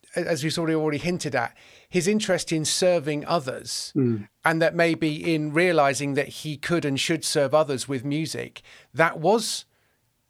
as we have of already hinted at his interest in serving others mm. and that maybe in realizing that he could and should serve others with music that was